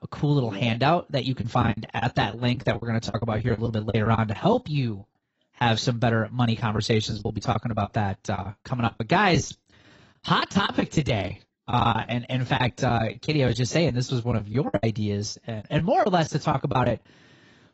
a cool little handout that you can find at that link that we're going to talk about here a little bit later on to help you. Have some better money conversations. We'll be talking about that uh, coming up. But, guys, hot topic today. Uh, and, and in fact, uh, Kitty, I was just saying this was one of your ideas and, and more or less to talk about it